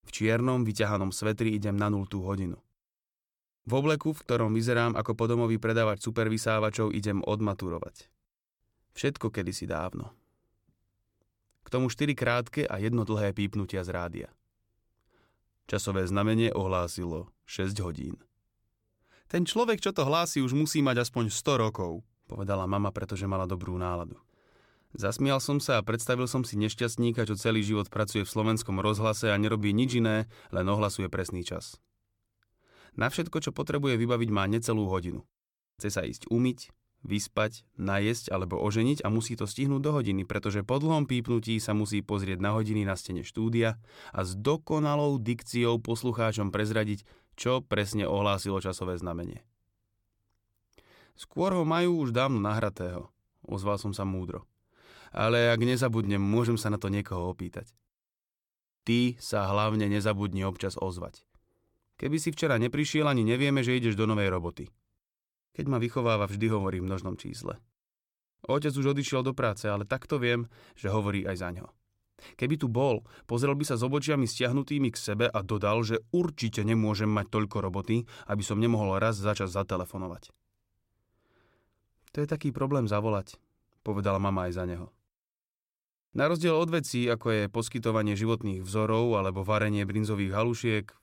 V čiernom, vyťahanom svetri idem na nultú hodinu. V obleku, v ktorom vyzerám ako podomový predávač supervisávačov, idem odmaturovať. Všetko kedysi dávno. K tomu štyri krátke a jedno dlhé pípnutia z rádia. Časové znamenie ohlásilo 6 hodín. Ten človek, čo to hlási, už musí mať aspoň 100 rokov, povedala mama, pretože mala dobrú náladu. Zasmial som sa a predstavil som si nešťastníka, čo celý život pracuje v slovenskom rozhlase a nerobí nič iné, len ohlasuje presný čas. Na všetko, čo potrebuje vybaviť, má necelú hodinu. Chce sa ísť umyť, vyspať, najesť alebo oženiť a musí to stihnúť do hodiny, pretože po dlhom pípnutí sa musí pozrieť na hodiny na stene štúdia a s dokonalou dikciou poslucháčom prezradiť, čo presne ohlásilo časové znamenie. Skôr ho majú, už dám nahratého, ozval som sa múdro. Ale ak nezabudnem, môžem sa na to niekoho opýtať. Ty sa hlavne nezabudni občas ozvať. Keby si včera neprišiel, ani nevieme, že ideš do novej roboty. Keď ma vychováva, vždy hovorí v množnom čísle. Otec už odišiel do práce, ale takto viem, že hovorí aj za neho. Keby tu bol, pozrel by sa s obočiami stiahnutými k sebe a dodal, že určite nemôžem mať toľko roboty, aby som nemohol raz za čas zatelefonovať. To je taký problém zavolať, povedala mama aj za neho. Na rozdiel od vecí, ako je poskytovanie životných vzorov alebo varenie brinzových halušiek,